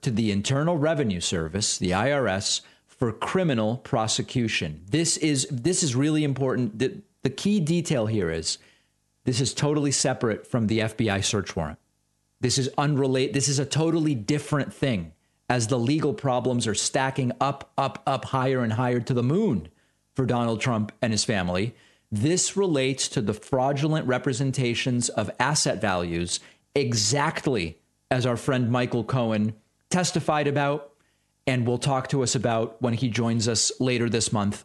to the Internal Revenue Service, the IRS. For criminal prosecution. This is this is really important. The, the key detail here is this is totally separate from the FBI search warrant. This is unrelated. This is a totally different thing as the legal problems are stacking up, up, up, higher and higher to the moon for Donald Trump and his family. This relates to the fraudulent representations of asset values, exactly as our friend Michael Cohen testified about. And we'll talk to us about when he joins us later this month